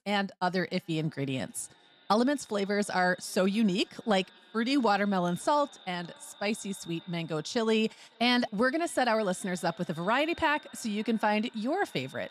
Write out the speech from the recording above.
and other iffy ingredients. Element's flavors are so unique, like fruity watermelon salt and spicy sweet mango chili. And we're going to set our listeners up with a variety pack so you can find your